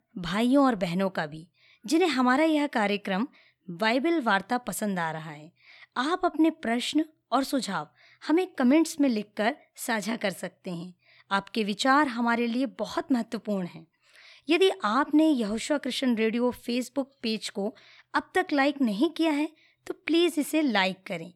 भाइयों और बहनों का भी जिन्हें हमारा यह कार्यक्रम बाइबल वार्ता पसंद आ रहा है आप अपने प्रश्न और सुझाव हमें कमेंट्स में लिखकर साझा कर सकते हैं आपके विचार हमारे लिए बहुत महत्वपूर्ण हैं यदि आपने Yehoshua Krishna radio Facebook page को अब तक लाइक नहीं किया है तो प्लीज़ इसे लाइक करें